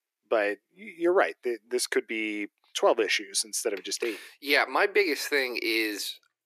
but you're right. This could be twelve issues instead of just eight. Yeah, my biggest thing is.